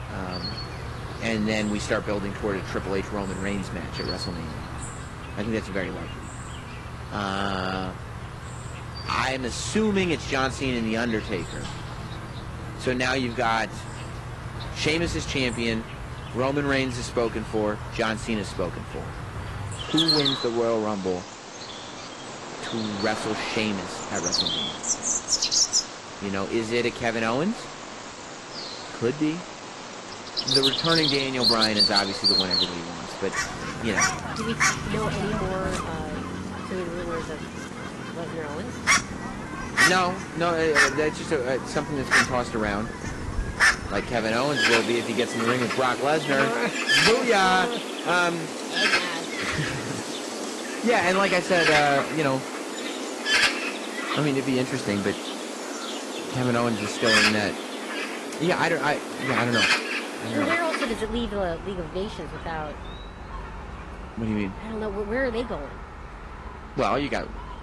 and then we start building toward a Triple H Roman Reigns match at WrestleMania. I think that's very likely. Uh, I'm assuming it's John Cena and The Undertaker. So now you've got Sheamus as champion, Roman Reigns is spoken for, John Cena is spoken for. Who wins the Royal Rumble? To wrestle Sheamus at WrestleMania, you know, is it a Kevin Owens? Could be. The returning Daniel Bryan is obviously the one everybody wants, but you know, do we know any more uh, to the rumors of Lesnar Owens? No, no, uh, that's just a, uh, something that's been tossed around. Like Kevin Owens will be if he gets in the ring with Brock Lesnar. um Eggnog. yeah, and like I said, uh, you know. I mean it'd be interesting, but Kevin Owens is still in that Yeah, I don't, I, yeah, I don't, know. I don't well, know. Where also does it leave the League of Nations without What do you mean? I don't know. Where are they going? Well, you got